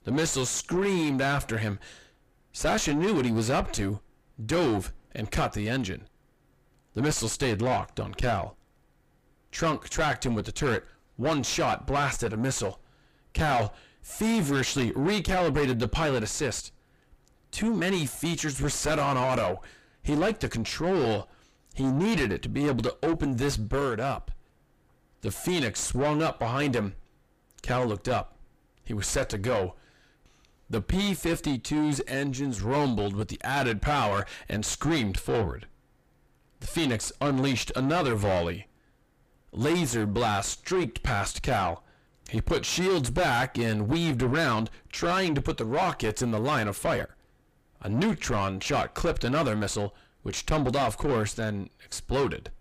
The missiles screamed after him. Sasha knew what he was up to, dove, and cut the engine. The missile stayed locked on Cal. Trunk tracked him with the turret. One shot blasted a missile. Cal feverishly recalibrated the pilot assist. Too many features were set on auto. He liked the control, he needed it to be able to open this bird up. The Phoenix swung up behind him. Cal looked up. He was set to go. The P 52's engines rumbled with the added power and screamed forward. Phoenix unleashed another volley. Laser blast streaked past Cal. He put shields back and weaved around, trying to put the rockets in the line of fire. A neutron shot clipped another missile, which tumbled off course then exploded.